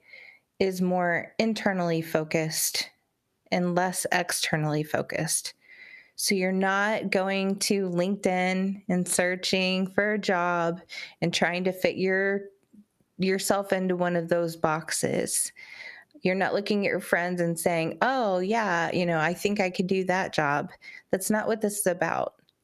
is more internally focused and less externally focused. So you're not going to LinkedIn and searching for a job and trying to fit your yourself into one of those boxes. You're not looking at your friends and saying, "Oh, yeah, you know, I think I could do that job." That's not what this is about.